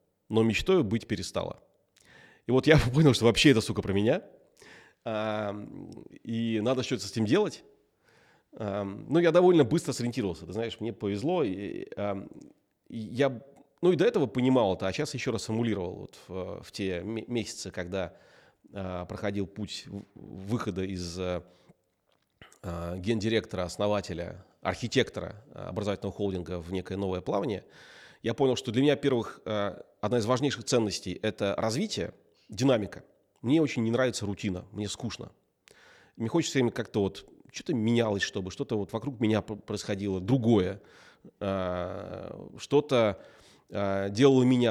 но мечтой быть перестала. И вот я понял, что вообще это сука про меня э, и надо что-то с этим делать. Um, ну, я довольно быстро сориентировался. Ты знаешь, мне повезло. И, и, и, я, ну, и до этого понимал это, а сейчас еще раз формулировал, вот В, в те м- месяцы, когда а, проходил путь в- выхода из а, а, гендиректора, основателя, архитектора образовательного холдинга в некое новое плавание, я понял, что для меня первых, одна из важнейших ценностей — это развитие, динамика. Мне очень не нравится рутина, мне скучно. Мне хочется время как-то вот что-то менялось, чтобы что-то вот вокруг меня происходило другое, что-то делало